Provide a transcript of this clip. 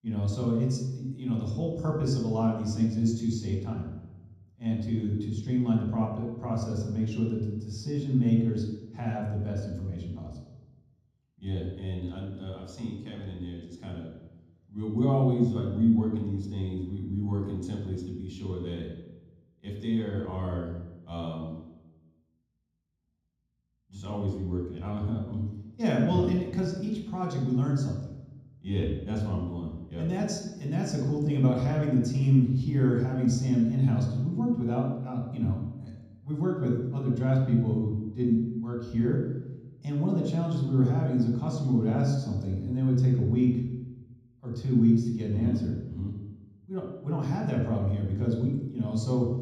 you know so it's you know the whole purpose of a lot of these things is to save time. And to to streamline the process and make sure that the decision makers have the best information possible. Yeah, and uh, I've seen Kevin in there just kind of. We're, we're always like reworking these things, re- reworking templates to be sure that if there are. Um, just always reworking it. I don't have. Yeah, well, because each project, we learn something. Yeah, that's where I'm going. Yeah, and that's and that's the cool thing about having the team here, having Sam in house, because we've worked without out. You know, we've worked with other draft people who didn't work here, and one of the challenges we were having is a customer would ask something, and they would take a week or two weeks to get an mm-hmm. answer. Mm-hmm. We don't we don't have that problem here because we you know so